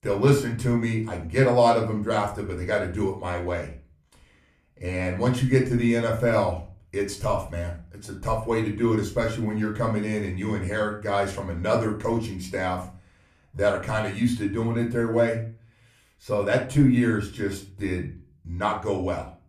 they'll listen to me, I can get a lot of them drafted, but they got to do it my way. And once you get to the NFL, it's tough man. It's a tough way to do it, especially when you're coming in and you inherit guys from another coaching staff that are kind of used to doing it their way. So that two years just did not go well,